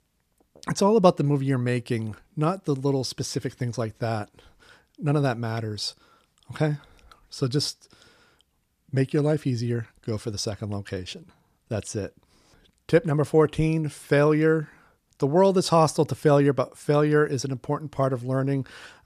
it's all about the movie you're making, not the little specific things like that. None of that matters. Okay. So, just make your life easier. Go for the second location. That's it. Tip number 14 failure. The world is hostile to failure, but failure is an important part of learning.